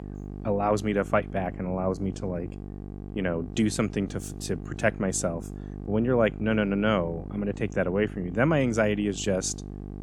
allows me to fight back and allows me to like you know do something to to protect myself but when you're like no no no no i'm going to take that away from you then my anxiety is just